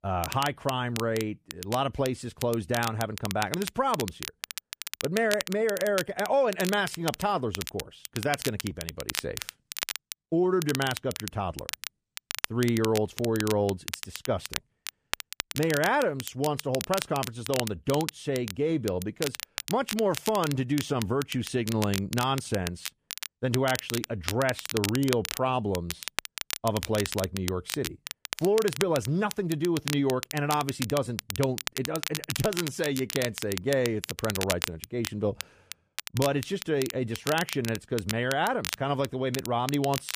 Uh, high crime rate, a lot of places closed down, haven't come back. I mean, there's problems here. But Mayor, Mayor Eric, oh, and, and masking up toddlers, of course, because that's going to keep anybody safe. Ordered to mask up your toddler. Three year olds, four year olds, it's disgusting. Mayor Adams wants to hold press conferences, though, on the don't say gay bill, because much more fun to do some virtue signaling nonsense than to actually address the real problems of a place like New York City. Florida's bill has nothing to do with New York and it obviously doesn't don't it, does, it doesn't say you can't say gay it's the parental rights and education bill but it's just a, a distraction and it's cuz Mayor Adams kind of like the way Mitt Romney wants